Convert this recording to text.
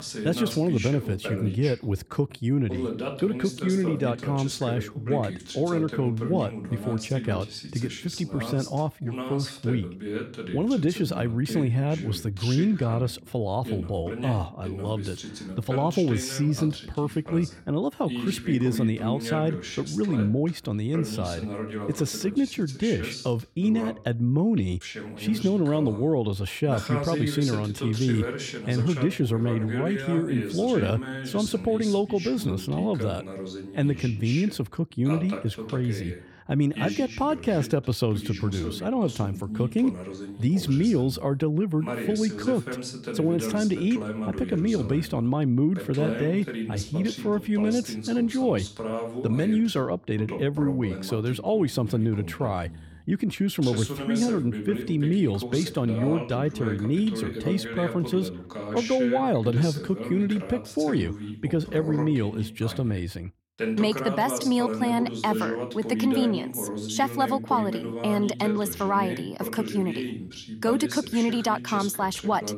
That's just one of the benefits you can get with Cook Unity. Go to cookunity.com slash what or enter code what before checkout to get 50% off your first week. One of the dishes I recently had was the Green Goddess Falafel Bowl. Oh, I loved it. The falafel was seasoned perfectly, and I love how crispy it is on the outside, but really moist on the inside. It's a signature dish of Enat Admoni. She's known around the world as a chef. You've probably seen her on TV. And her dishes are made right here in Florida. So I'm supporting local business, and I love that. And the convenience of Cook Unity is crazy. I mean, I've got podcast episodes to produce. I don't have time for cooking. These meals are delivered fully cooked. So when it's time to eat, I pick a meal based on my mood for that day. I heat it for a few minutes and enjoy. The menus are updated every week, so there's always something new to try. You can choose from over 350 meals based on your dietary needs or taste preferences. Or go wild and have CookUnity pick for you because every meal is just amazing. Make the best meal plan ever with the convenience, chef-level quality, and endless variety of CookUnity. Go to CookUnity.com/what